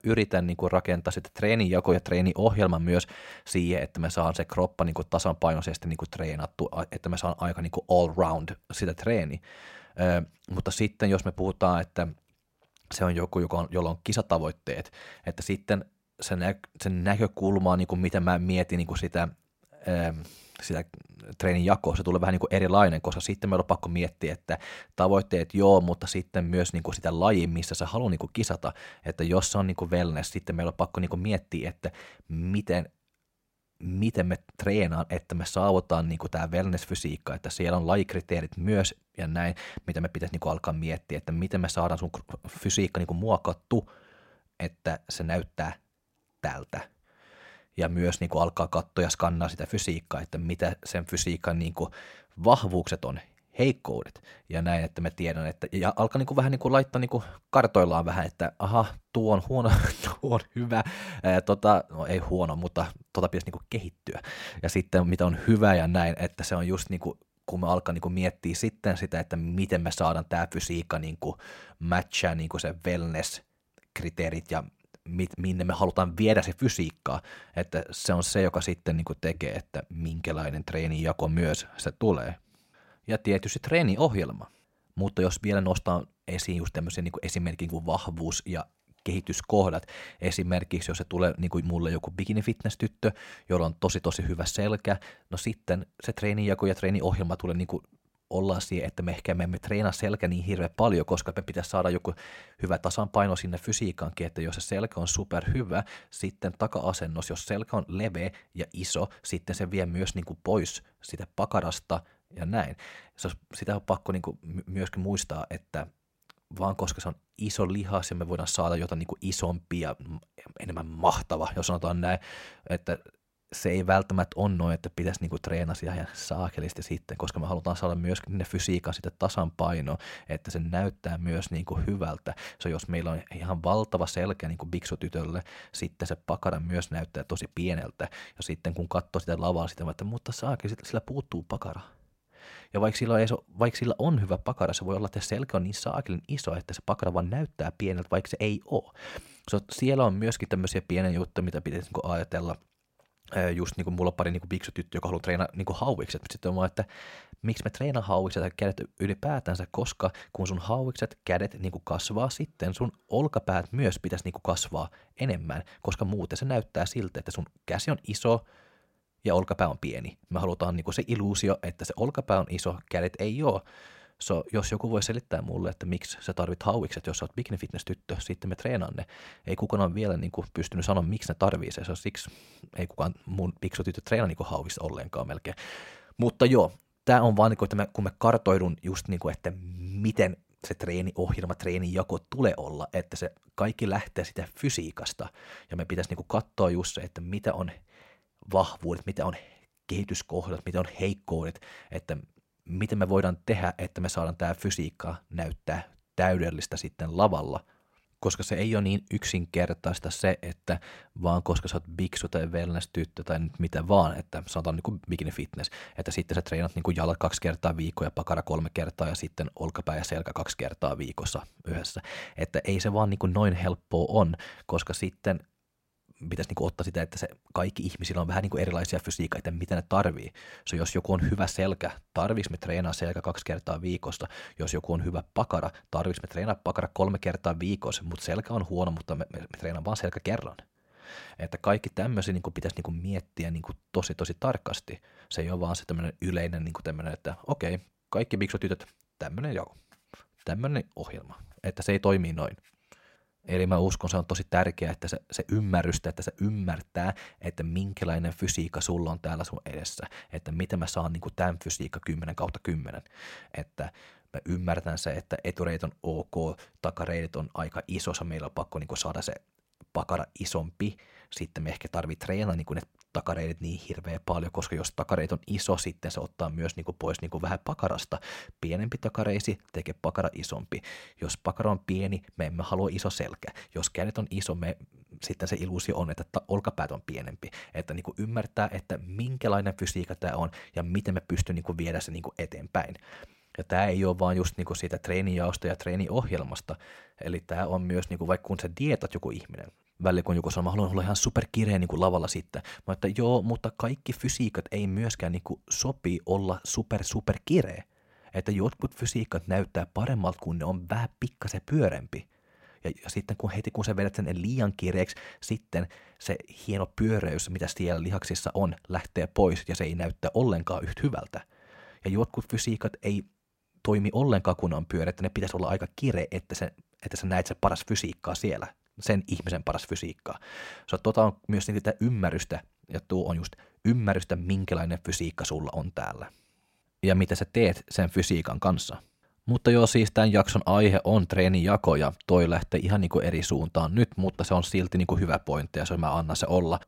yritän niinku rakentaa sitä jako ja ohjelma myös siihen, että mä saan se kroppa niinku tasanpainoisesti niinku treenattu, että mä saan aika niinku all-round sitä treeniä. Mutta sitten jos me puhutaan, että se on joku, joka on, jolla on kisatavoitteet, että sitten se, nä- se näkökulma, on niinku, mitä mä mietin niinku sitä... Ö, sitä treenin jakoa, se tulee vähän niin kuin erilainen, koska sitten meillä on pakko miettiä, että tavoitteet joo, mutta sitten myös niin kuin sitä lajia, missä sä haluat niin kuin kisata, että jos se on niin kuin wellness, sitten meillä on pakko niin kuin miettiä, että miten, miten me treenaan, että me saavutaan niin kuin tämä wellness-fysiikka, että siellä on lajikriteerit myös ja näin, mitä me pitäisi niin kuin alkaa miettiä, että miten me saadaan sun fysiikka niin kuin muokattu, että se näyttää tältä, ja myös niin kuin, alkaa katsoa ja skannaa sitä fysiikkaa, että mitä sen fysiikan niin kuin, vahvuukset on, heikkoudet ja näin, että mä tiedän, että ja alkaa niin vähän niin kuin laittaa niin kuin kartoillaan vähän, että aha, tuo on huono, tuo on hyvä, e, tota, no ei huono, mutta tota pitäisi niin kuin kehittyä ja sitten mitä on hyvä ja näin, että se on just niin kuin kun me alkaa niin miettiä sitten sitä, että miten me saadaan tämä fysiikka niin matchaa niin sen wellness-kriteerit ja minne me halutaan viedä se fysiikkaa, että se on se, joka sitten niin tekee, että minkälainen jako myös se tulee. Ja tietysti treeniohjelma, mutta jos vielä nostaa esiin just tämmöisiä niin esimerkiksi niin vahvuus- ja kehityskohdat, esimerkiksi jos se tulee, niin kuin mulle joku bikini-fitness-tyttö, jolla on tosi tosi hyvä selkä, no sitten se treenijako ja treeniohjelma tulee niin kuin ollaan siihen, että me ehkä me emme treena selkä niin hirveän paljon, koska me pitäisi saada joku hyvä tasapaino sinne fysiikankin, että jos se selkä on super hyvä, sitten takaasennus, jos selkä on leveä ja iso, sitten se vie myös niin kuin pois sitä pakarasta ja näin. sitä on pakko niin kuin myöskin muistaa, että vaan koska se on iso lihas ja me voidaan saada jotain niin isompia ja enemmän mahtavaa, jos sanotaan näin, että se ei välttämättä ole noin, että pitäisi niinku ihan ja saakelisti sitten, koska me halutaan saada myös ne fysiikan sitten tasan paino, että se näyttää myös niinku hyvältä. Se, jos meillä on ihan valtava selkeä niinku biksu sitten se pakara myös näyttää tosi pieneltä. Ja sitten kun katsoo sitä lavaa, sitä, että mutta saakin, sillä puuttuu pakara. Ja vaikka sillä, iso, vaikka sillä, on hyvä pakara, se voi olla, että se selkä on niin saakelin iso, että se pakara vaan näyttää pieneltä, vaikka se ei ole. So, siellä on myöskin tämmöisiä pienen juttuja, mitä pitäisi ajatella – Just niinku mulla on pari niinku tyttö, joka haluaa treenaa niinku hauvikset, mutta sitten on että miksi me treenaan hauvikset ja kädet ylipäätänsä, koska kun sun hauikset kädet niinku, kasvaa sitten, sun olkapäät myös pitäisi niinku, kasvaa enemmän, koska muuten se näyttää siltä, että sun käsi on iso ja olkapää on pieni. Mä halutaan niinku, se iluusio, että se olkapää on iso, kädet ei ole. So, jos joku voi selittää mulle, että miksi sä tarvit hauvikset, jos sä oot bikini-fitness-tyttö, sitten me treenanne, Ei kukaan ole vielä niin kun, pystynyt sanomaan, miksi ne tarvitsee. Se so, on siksi, ei kukaan mun piksu tyttö treenaa niin ollenkaan melkein. Mutta joo, tää on vaan että kun, kun mä kartoidun just niin kun, että miten se treeni, ohjelma, treenijako tulee olla, että se kaikki lähtee sitä fysiikasta. Ja me pitäisi niin katsoa just se, että mitä on vahvuudet, mitä on kehityskohdat, mitä on heikkoudet, että miten me voidaan tehdä, että me saadaan tämä fysiikka näyttää täydellistä sitten lavalla. Koska se ei ole niin yksinkertaista se, että vaan koska sä oot biksu tai wellness tyttö tai nyt mitä vaan, että sanotaan niin kuin fitness, että sitten sä treenat niin jalat kaksi kertaa viikossa ja pakara kolme kertaa ja sitten olkapää ja selkä kaksi kertaa viikossa yhdessä. Että ei se vaan niin kuin noin helppoa on, koska sitten Pitäisi niin ottaa sitä, että se, kaikki ihmisillä on vähän niin erilaisia fysiikkaa, mitä ne tarvii. Jos joku on hyvä selkä, tarvitsis me treenaa selkä kaksi kertaa viikossa. Jos joku on hyvä pakara, tarvitsis me treenaa pakara kolme kertaa viikossa, mutta selkä on huono, mutta me, me, me treenaan vain selkä kerran. Että Kaikki tämmöisiä niin pitäisi niin miettiä niin tosi, tosi tarkasti. Se ei ole vaan se yleinen, niin että okei, kaikki tytöt, tämmöinen joku, tämmöinen ohjelma, että se ei toimi noin. Eli mä uskon, se on tosi tärkeää, että se, se, ymmärrystä, että se ymmärtää, että minkälainen fysiikka sulla on täällä sun edessä. Että miten mä saan niin tämän fysiikka 10 kautta kymmenen. Että mä ymmärtän se, että etureit on ok, takareidit on aika isossa, meillä on pakko niin saada se pakara isompi. Sitten me ehkä tarvitsee treenaa niin ne takareidit niin hirveän paljon, koska jos takareit on iso, sitten se ottaa myös niinku pois niinku vähän pakarasta. Pienempi takareisi tekee pakara isompi. Jos pakara on pieni, me emme halua iso selkä. Jos kädet on iso, me, sitten se iluusio on, että ta- olkapäät on pienempi. Että niinku ymmärtää, että minkälainen fysiikka tämä on, ja miten me pystymme niinku viedä se niinku eteenpäin. Ja tämä ei ole vain just niinku siitä treenijaosta ja treeniohjelmasta, eli tämä on myös, niinku, vaikka kun sä dietat joku ihminen, Välillä joko joku sanoo, mä haluan olla ihan superkireä niin lavalla sitten. Joo, mutta kaikki fysiikat ei myöskään niin sopii olla super, super että jotkut fysiikat näyttää paremmalta, kun ne on vähän pikkasen pyörempi. Ja, sitten kun heti kun sä vedät sen liian kireeksi, sitten se hieno pyöreys, mitä siellä lihaksissa on, lähtee pois ja se ei näyttää ollenkaan yhtä hyvältä. Ja jotkut fysiikat ei toimi ollenkaan, kun ne on pyöreä, että ne pitäisi olla aika kireä, että, se, että sä näet se paras fysiikkaa siellä sen ihmisen paras fysiikkaa. So, tuota se on myös niitä ymmärrystä, ja tuo on just ymmärrystä, minkälainen fysiikka sulla on täällä. Ja mitä sä teet sen fysiikan kanssa. Mutta joo, siis tämän jakson aihe on treenijako, ja toi lähtee ihan niinku eri suuntaan nyt, mutta se on silti niinku hyvä pointti, ja se mä annan se olla.